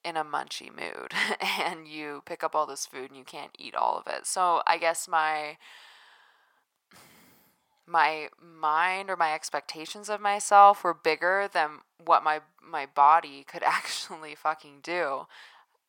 in a munchy mood and you pick up all this food and you can't eat all of it so i guess my my mind or my expectations of myself were bigger than what my my body could actually fucking do